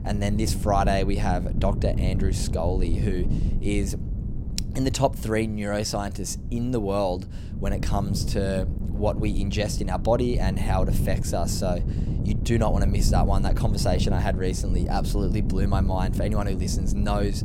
And then this Friday, we have Dr. Andrew Scully, who is in the top three neuroscientists in the world when it comes to what we ingest in our body and how it affects us. So, you do not want to miss that one that conversation i had recently absolutely blew my mind for anyone who listens knows